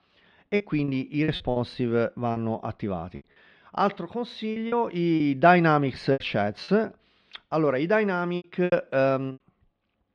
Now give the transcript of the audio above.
e quindi i responsive vanno attivati. Altro consiglio i dynamic search ads. Allora, i dynamic ehm,